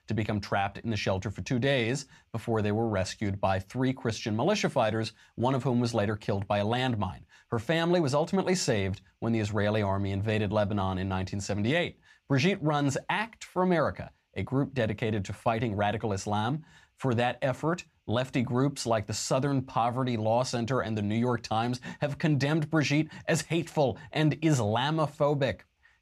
to become trapped in the shelter for two days before they were rescued by three Christian militia fighters, one of whom was later killed by a landmine. Her family was ultimately saved when the Israeli army invaded Lebanon in 1978. Brigitte runs ACT for America, a group dedicated to fighting radical Islam. For that effort, Lefty groups like the Southern Poverty Law Center and the New York Times have condemned Brigitte as hateful and Islamophobic.